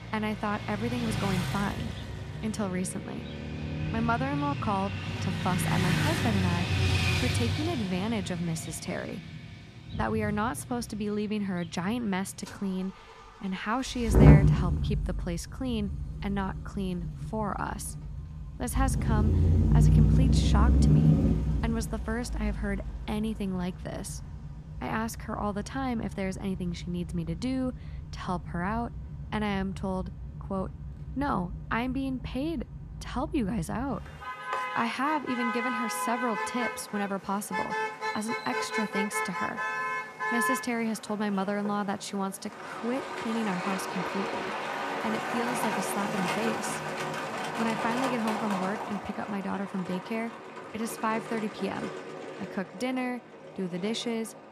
and I thought everything was going fine until recently. My mother in law called to fuss at my husband and I for taking advantage of mrs terry that we are not supposed to be leaving her a giant mess to clean and how she is there to help keep the place clean and not clean for us this has come as a complete shock to me and was the first i have heard anything like this i ask her all the time if there's anything she needs me to do to help her out and i am told quote no i'm being paid to help you guys out I have even given her several tips whenever possible as an extra thanks to her. Mrs. Terry has told my mother-in-law that she wants to quit cleaning our house completely, and it feels like a slap in the face. When I finally get home from work and pick up my daughter from daycare, it is 5:30 p.m. I cook dinner, do the dishes,